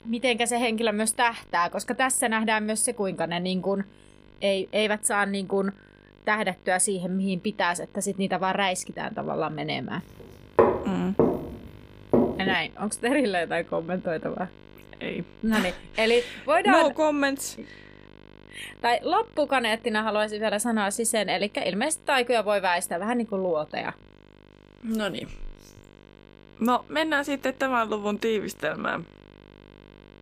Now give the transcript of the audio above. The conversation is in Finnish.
miten se henkilö myös tähtää. Koska tässä nähdään myös se, kuinka ne niinku ei, eivät saa... Niinku tähdättyä siihen, mihin pitäisi, että sit niitä vaan räiskitään tavallaan menemään. Mm. Ja näin. Onko teillä jotain kommentoitavaa? Ei. No niin, eli voidaan... No comments! Tai loppukaneettina haluaisin vielä sanoa sisään, eli ilmeisesti taikoja voi väistää vähän niin kuin luoteja. No niin. No mennään sitten tämän luvun tiivistelmään.